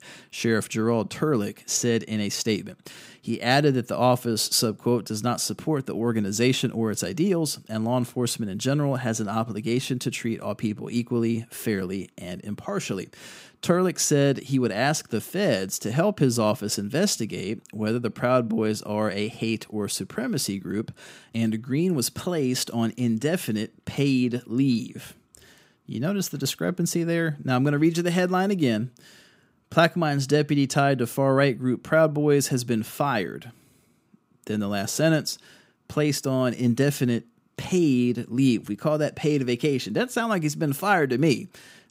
Sheriff Gerald Turlick said in a statement He added that the office subquote does not support the organization or its ideals and law enforcement in general has an obligation to treat all people equally fairly and impartially Turlick said he would ask the feds to help his office investigate whether the Proud Boys are a hate or supremacy group, and Green was placed on indefinite paid leave. You notice the discrepancy there. Now I'm going to read you the headline again: Plaquemines deputy tied to far-right group Proud Boys has been fired. Then the last sentence: placed on indefinite paid leave. We call that paid vacation. Doesn't sound like he's been fired to me.